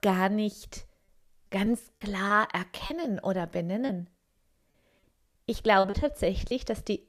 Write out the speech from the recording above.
gar nicht ganz klar erkennen oder benennen. Ich glaube tatsächlich, dass die